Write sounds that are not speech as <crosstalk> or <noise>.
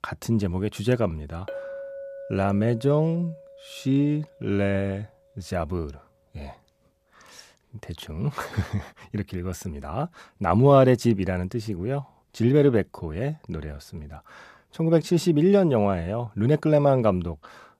같은 제목의 주제가입니다. 라메종 시레 자브르 대충 <laughs> 이렇게 읽었습니다. 나무 아래 집이라는 뜻이고요. 질베르 베코의 노래였습니다 1971년 영화예요 르네클레망 감독